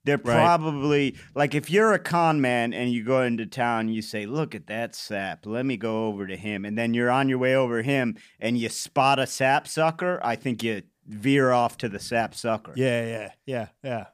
they're probably right. like if you're a con man and you go into town, and you say, Look at that sap, let me go over to him. And then you're on your way over him and you spot a sap sucker, I think you veer off to the sap sucker. Yeah, yeah, yeah, yeah.